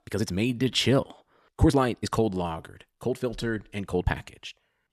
because it's made to chill. Coors Light is cold lagered, cold filtered, and cold packaged.